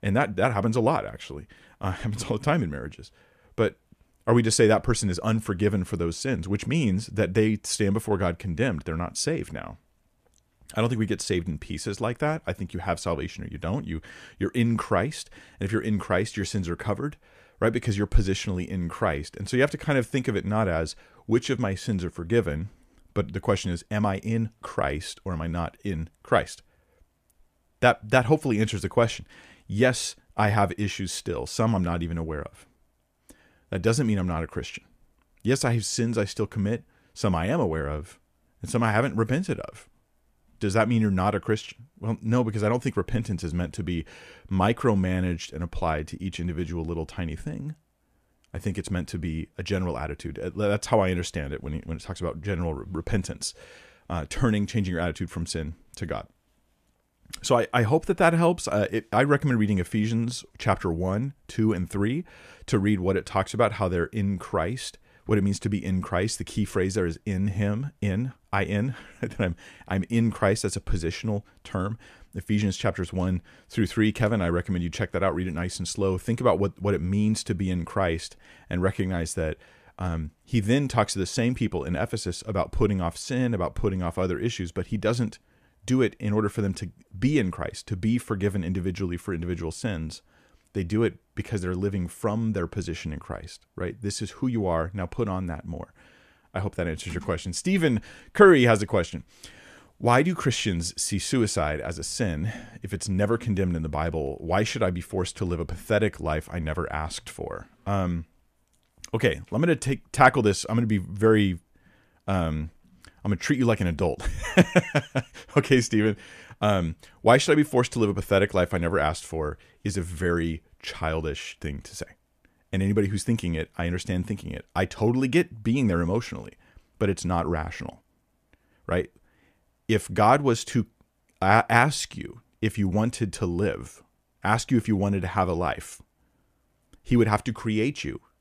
And that, that happens a lot actually. It uh, happens all the time in marriages, but, are we to say that person is unforgiven for those sins, which means that they stand before God condemned, they're not saved now. I don't think we get saved in pieces like that. I think you have salvation or you don't. You you're in Christ, and if you're in Christ, your sins are covered, right? Because you're positionally in Christ. And so you have to kind of think of it not as which of my sins are forgiven, but the question is am I in Christ or am I not in Christ? That that hopefully answers the question. Yes, I have issues still. Some I'm not even aware of. That doesn't mean I'm not a Christian. Yes, I have sins I still commit, some I am aware of, and some I haven't repented of. Does that mean you're not a Christian? Well, no, because I don't think repentance is meant to be micromanaged and applied to each individual little tiny thing. I think it's meant to be a general attitude. That's how I understand it when, he, when it talks about general re- repentance, uh, turning, changing your attitude from sin to God. So, I, I hope that that helps. Uh, it, I recommend reading Ephesians chapter 1, 2, and 3 to read what it talks about how they're in Christ, what it means to be in Christ. The key phrase there is in him, in, I in, that I'm, I'm in Christ. That's a positional term. Ephesians chapters 1 through 3. Kevin, I recommend you check that out, read it nice and slow, think about what, what it means to be in Christ, and recognize that um, he then talks to the same people in Ephesus about putting off sin, about putting off other issues, but he doesn't. Do it in order for them to be in Christ, to be forgiven individually for individual sins. They do it because they're living from their position in Christ, right? This is who you are. Now put on that more. I hope that answers your question. Stephen Curry has a question. Why do Christians see suicide as a sin if it's never condemned in the Bible? Why should I be forced to live a pathetic life I never asked for? Um, okay, well, I'm gonna take tackle this. I'm gonna be very um, I'm gonna treat you like an adult. okay, Stephen. Um, why should I be forced to live a pathetic life I never asked for is a very childish thing to say. And anybody who's thinking it, I understand thinking it. I totally get being there emotionally, but it's not rational, right? If God was to a- ask you if you wanted to live, ask you if you wanted to have a life, he would have to create you